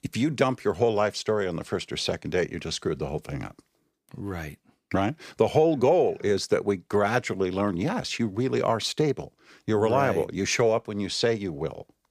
if you dump your whole life story on the first or second date, you just screwed the whole thing up. Right. Right? The whole goal is that we gradually learn, yes, you really are stable. You're reliable. Right. You show up when you say you will.